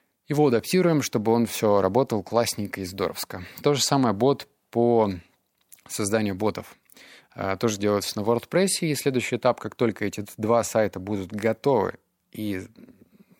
Его адаптируем, чтобы он все работал классненько и здоровско. То же самое бот по созданию ботов. Тоже делается на WordPress. И следующий этап, как только эти два сайта будут готовы и